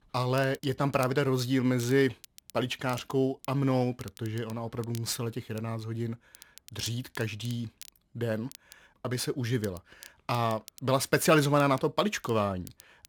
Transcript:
Ale je tam právě ten rozdíl mezi paličkářkou a mnou, protože ona opravdu musela těch 11 hodin dřít každý den, aby se uživila. A byla specializovaná na to paličkování.